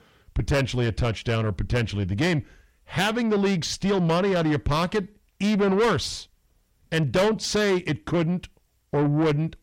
potentially a touchdown or potentially the game, having the league steal money out of your pocket, even worse. And don't say it couldn't or wouldn't